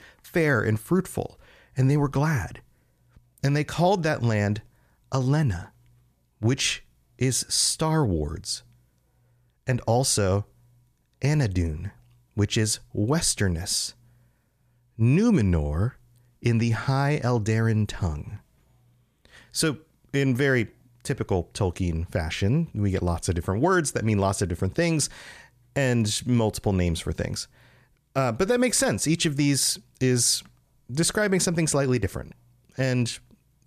fair and fruitful, and they were glad. And they called that land. Elena, which is Star Wars, and also Anadun, which is Westernness, Numenor in the High Eldarin tongue. So in very typical Tolkien fashion, we get lots of different words that mean lots of different things, and multiple names for things. Uh, but that makes sense. Each of these is describing something slightly different. And